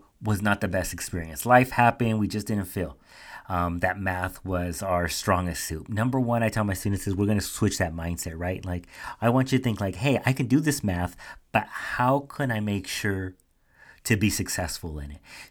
was not the best experience. Life happened. We just didn't feel. Um, that math was our strongest soup. number one i tell my students is we're going to switch that mindset right like i want you to think like hey i can do this math but how can i make sure to be successful in it